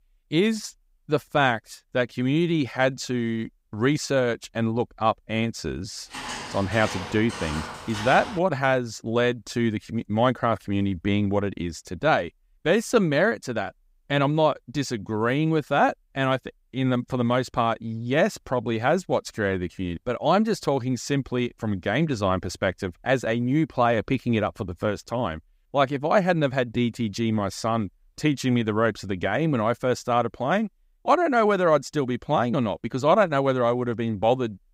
"Is the fact that community had to research and look up answers on how to do things is that what has led to the Minecraft community being what it is today?" There's some merit to that. And I'm not disagreeing with that. And I, th- in the, for the most part, yes, probably has what's created the community. But I'm just talking simply from a game design perspective. As a new player picking it up for the first time, like if I hadn't have had DTG, my son teaching me the ropes of the game when I first started playing, I don't know whether I'd still be playing or not because I don't know whether I would have been bothered